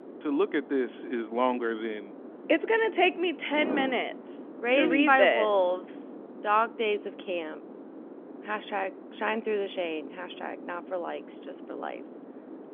To look at this is longer than It's gonna take me ten minutes. Raised by wolves, dog days of camp. Hashtag shine through the shade. Hashtag not for likes, just for life.